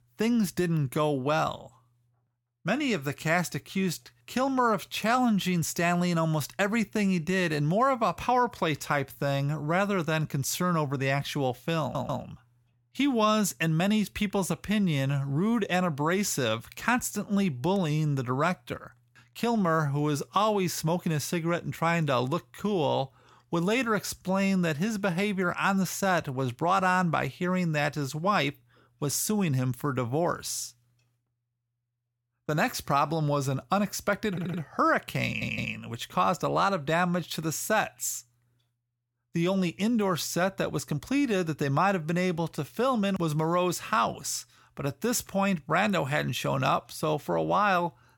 things didn't go well. Many of the cast accused Kilmer of challenging Stanley in almost everything he did, and more of a power play type thing rather than concern over the actual film. He was, in many people's opinion, rude and abrasive, constantly bullying the director. Kilmer, who was always smoking a cigarette and trying to look cool, would later explain that his behavior on the set was brought on by hearing that his wife was suing him for divorce. The next problem was an unexpected hurricane, which caused a lot of damage to the sets. The only indoor set that was completed that they might have been able to film in was Moreau's house. But at this point, Brando hadn't shown up, so for a while,